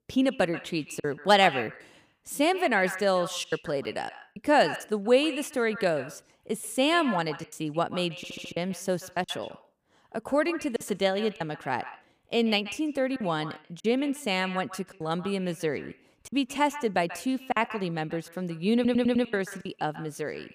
peanut butter treats, or whatever, Sam Van Arsdale sure played it up, because the way the story goes is Sam wanted to see what made Jim so special. According to the Sedalia Democrat, in 1931, Jim and Sam went to Columbia, Missouri, to be tested by two faculty members from the University of Missouri,